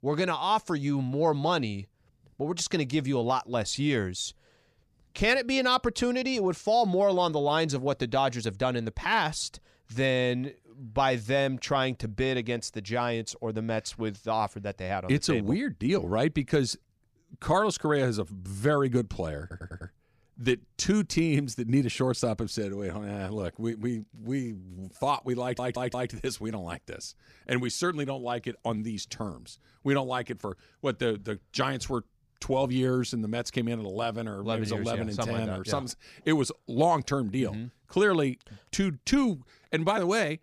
we're gonna offer you more money. But well, we're just going to give you a lot less years. Can it be an opportunity? It would fall more along the lines of what the Dodgers have done in the past than by them trying to bid against the Giants or the Mets with the offer that they had on it's the It's a weird deal, right? Because Carlos Correa is a very good player that two teams that need a shortstop have said, Wait, well, look, we we we thought we liked this, we don't like this. And we certainly don't like it on these terms. We don't like it for what the the Giants were 12 years and the Mets came in at 11 or 11 and 10 or something. It was long yeah, term like yeah. deal. Mm-hmm. Clearly, two, two, and by the way,